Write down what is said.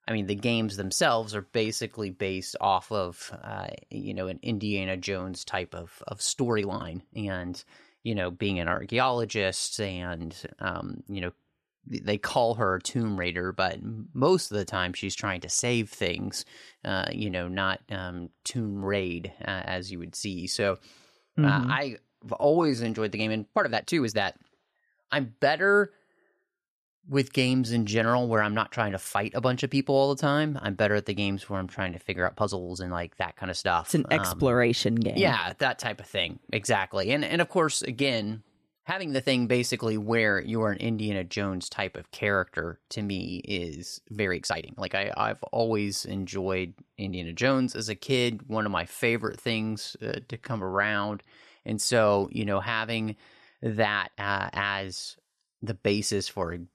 I mean the games themselves are basically based off of uh, you know an Indiana Jones type of of storyline, and you know being an archaeologist, and um, you know. They call her Tomb Raider, but most of the time she's trying to save things. Uh, you know, not um, tomb raid uh, as you would see. So mm-hmm. uh, I've always enjoyed the game, and part of that too is that I'm better with games in general where I'm not trying to fight a bunch of people all the time. I'm better at the games where I'm trying to figure out puzzles and like that kind of stuff. It's an exploration um, game, yeah, that type of thing, exactly. And and of course, again having the thing basically where you're an indiana jones type of character to me is very exciting like I, i've always enjoyed indiana jones as a kid one of my favorite things uh, to come around and so you know having that uh, as the basis for a